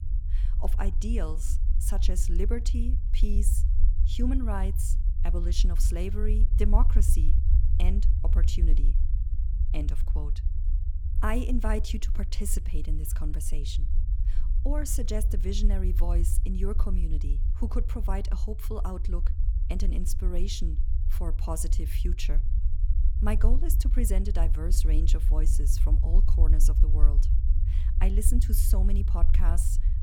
of ideals such as liberty, peace, human rights, abolition of slavery, democracy and opportunity." End of quote: "I invite you to participate in this conversation." or suggest a visionary voice in your community who could provide a hopeful outlook and an inspiration for a positive future. My goal is to present a diverse range of voices from all corners of the world. I listen to so many podcasts